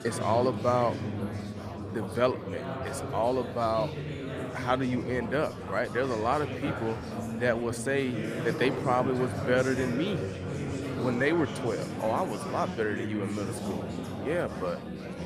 it's all about development it's all about how do you end up right there's a lot of people that will say that they probably was better than me when they were 12. Oh, I was a lot better than you in middle school. Yeah, but